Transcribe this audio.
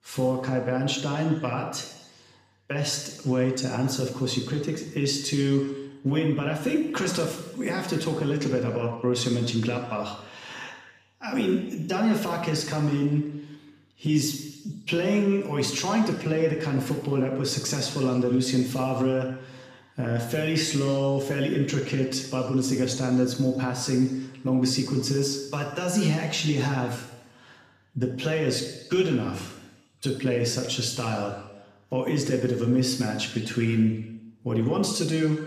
for Kai Bernstein. But best way to answer, of course, your critics is to win. But I think Christoph, we have to talk a little bit about Borussia Mönchengladbach. I mean, Daniel Fark has come in; he's playing or he's trying to play the kind of football that was successful under Lucien Favre. Uh, fairly slow, fairly intricate by Bundesliga standards, more passing, longer sequences. But does he actually have the players good enough to play such a style? Or is there a bit of a mismatch between what he wants to do